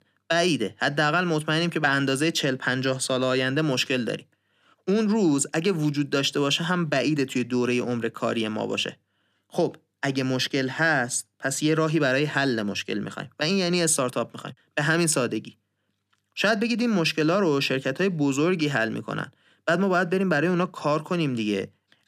بعیده. حداقل مطمئنیم که به اندازه 40 سال آینده مشکل داریم. اون روز اگه وجود داشته باشه هم بعید توی دوره عمر کاری ما باشه خب اگه مشکل هست پس یه راهی برای حل مشکل میخوایم و این یعنی استارتاپ میخوایم به همین سادگی شاید بگید این ها رو شرکت های بزرگی حل میکنن بعد ما باید بریم برای اونا کار کنیم دیگه